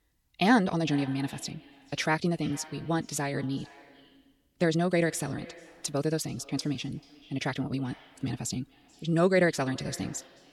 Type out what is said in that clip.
and on the journey of manifesting, attracting the things we want, desire, and need, there is no greater accelerant to both of those things transformation and attracting what we want with manifesting. There's no greater accelerant to those things